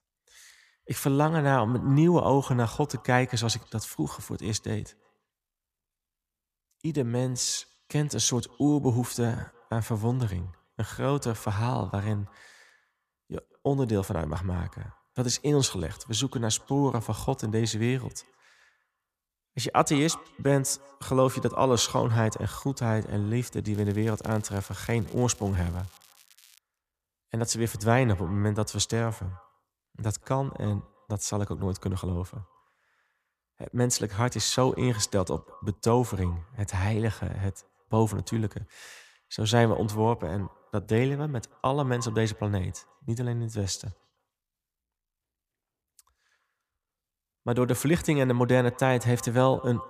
Ik verlang naar om met nieuwe ogen naar God te kijken zoals ik dat vroeger voor het eerst deed. Ieder mens kent een soort oerbehoefte aan verwondering. Een groter verhaal waarin je onderdeel vanuit mag maken. Dat is in ons gelegd. We zoeken naar sporen van God in deze wereld. Als je atheïst bent, geloof je dat alle schoonheid en goedheid en liefde die we in de wereld aantreffen geen oorsprong hebben. En dat ze weer verdwijnen op het moment dat we sterven. Dat kan en dat zal ik ook nooit kunnen geloven. Het menselijk hart is zo ingesteld op betovering, het heilige, het bovennatuurlijke. Zo zijn we ontworpen en dat delen we met alle mensen op deze planeet, niet alleen in het Westen. Maar door de verlichting en de moderne tijd heeft er wel een